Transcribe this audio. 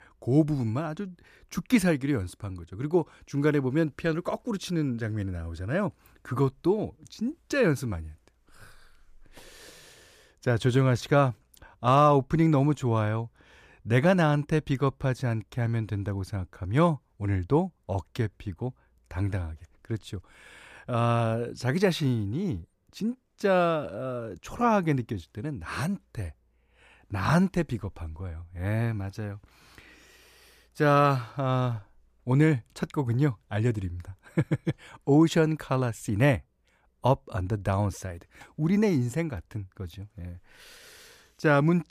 고그 부분만 아주 죽기 살기로 연습한 거죠. 그리고 중간에 보면 피아노를 거꾸로 치는 장면이 나오잖아요. 그것도 진짜 연습 많이 했대요. 자, 조정아 씨가, 아, 오프닝 너무 좋아요. 내가 나한테 비겁하지 않게 하면 된다고 생각하며, 오늘도 어깨 피고 당당하게. 그렇죠. 아, 자기 자신이 진짜, 어, 초라하게 느껴질 때는 나한테, 나한테 비겁한 거예요. 예, 네, 맞아요. 자, 아, 오늘 첫 곡은요, 알려드립니다. 오션 칼라 씬의 Up on the Downside. 우리네 인생 같은 거죠. 네. 자,